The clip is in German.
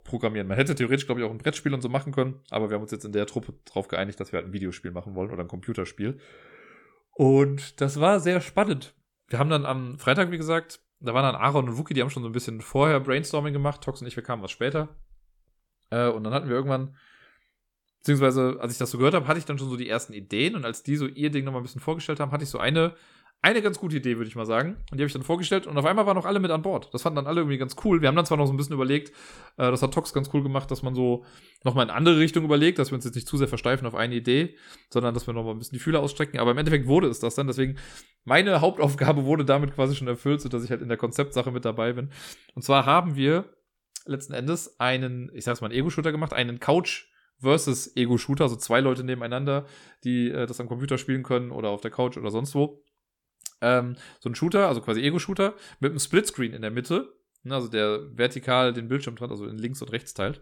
programmieren. Man hätte theoretisch, glaube ich, auch ein Brettspiel und so machen können, aber wir haben uns jetzt in der Truppe darauf geeinigt, dass wir halt ein Videospiel machen wollen oder ein Computerspiel. Und das war sehr spannend. Wir haben dann am Freitag, wie gesagt, da waren dann Aaron und Wookie, die haben schon so ein bisschen vorher Brainstorming gemacht. Tox und ich, wir kamen was später. Und dann hatten wir irgendwann. Beziehungsweise, als ich das so gehört habe, hatte ich dann schon so die ersten Ideen und als die so ihr Ding nochmal ein bisschen vorgestellt haben, hatte ich so eine, eine ganz gute Idee, würde ich mal sagen. Und die habe ich dann vorgestellt und auf einmal waren auch alle mit an Bord. Das fanden dann alle irgendwie ganz cool. Wir haben dann zwar noch so ein bisschen überlegt, äh, das hat Tox ganz cool gemacht, dass man so nochmal in andere Richtung überlegt, dass wir uns jetzt nicht zu sehr versteifen auf eine Idee, sondern dass wir nochmal ein bisschen die Fühler ausstrecken. Aber im Endeffekt wurde es das dann. Deswegen, meine Hauptaufgabe wurde damit quasi schon erfüllt, dass ich halt in der Konzeptsache mit dabei bin. Und zwar haben wir letzten Endes einen, ich sage es mal, Ego-Schulter gemacht, einen Couch. Versus Ego-Shooter, so also zwei Leute nebeneinander, die äh, das am Computer spielen können oder auf der Couch oder sonst wo. Ähm, so ein Shooter, also quasi Ego-Shooter, mit einem Splitscreen in der Mitte, ne, also der vertikal den Bildschirm hat, also in links und rechts teilt.